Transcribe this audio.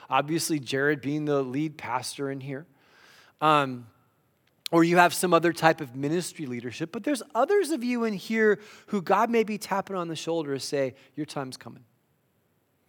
obviously Jared being the lead pastor in here um or you have some other type of ministry leadership but there's others of you in here who god may be tapping on the shoulder and say your time's coming